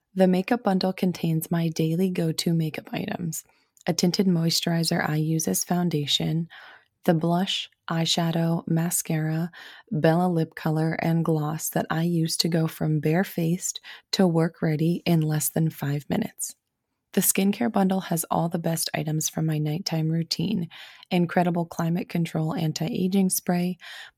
The makeup bundle contains my daily go-to makeup items: a tinted moisturizer I use as foundation, the blush, eyeshadow, mascara, Bella lip color and gloss that I use to go from barefaced to work-ready in less than 5 minutes. The skincare bundle has all the best items for my nighttime routine: incredible climate control anti-aging spray,